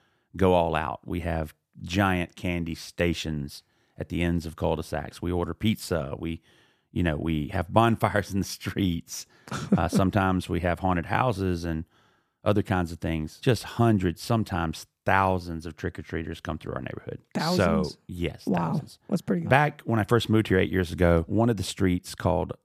go all out. We have giant candy stations at the ends of cul de sacs. We order pizza, we you know, we have bonfires in the streets. Uh, sometimes we have haunted houses and. Other kinds of things, just hundreds, sometimes thousands of trick or treaters come through our neighborhood. Thousands. So, yes. Wow. Thousands. That's pretty good. Back when I first moved here eight years ago, one of the streets called